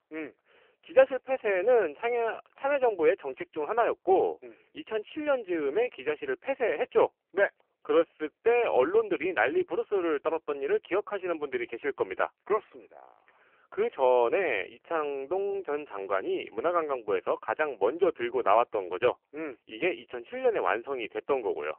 음. 기자실 폐쇄는 참여 참여 정부의 정책 중 하나였고 음. 2007년즈음에 기자실을 폐쇄했죠. 네. 그랬을 때 언론들이 난리 부르스를 떨었던 일을 기억하시는 분들이 계실 겁니다. 그렇습니다. 그 전에 이창동 전 장관이 문화관광부에서 가장 먼저 들고 나왔던 거죠. 음. 이게 2007년에 완성이 됐던 거고요.